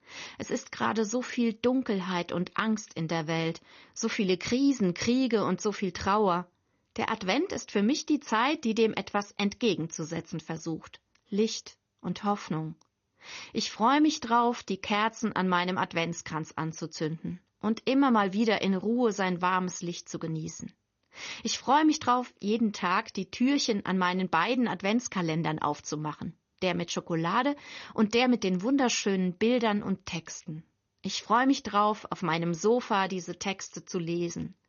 Es ist gerade so viel Dunkelheit und Angst in der Welt, so viele Krisen, Kriege und so viel Trauer. Der Advent ist für mich die Zeit, die dem etwas entgegenzusetzen versucht: Licht und Hoffnung. Ich freue mich drauf, die Kerzen an meinem Adventskranz anzuzünden und immer mal wieder in Ruhe sein warmes Licht zu genießen. Ich freue mich drauf, jeden Tag die Türchen an meinen beiden Adventskalendern aufzumachen, der mit Schokolade und der mit den wunderschönen Bildern und Texten. Ich freue mich drauf, auf meinem Sofa diese Texte zu lesen.